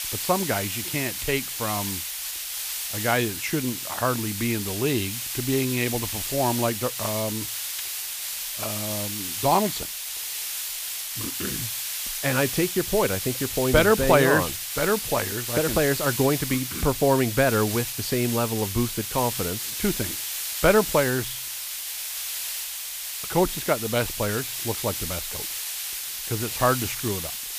But some guys you can't take from a guy that shouldn't hardly be in the league to being able to perform like um, um, Donaldson. And I take your point. I think your point better is better. Better players. Better I can, players are going to be performing better with the same level of boosted confidence. Two things better players, a coach that's got the best players, looks like the best coach. Because it's hard to screw it up.